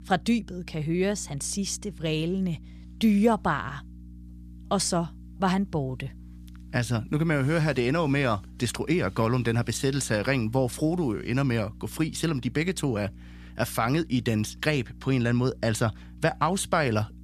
Fra dybet kan høres hans sidste vrælen, dyrebare. Og så var han borte. Altså, nu kan man jo høre her, at det ender jo med at destruere Gollum, den her besættelse af ringen, hvor Frodo jo ender med at gå fri, selvom de begge to er, er fanget i dens greb på en eller anden måde. Altså, hvad afspejler